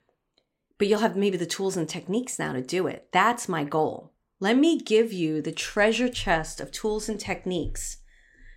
But you'll have maybe the tools and techniques now to do it. That's my goal. Let me give you the treasure chest of tools and techniques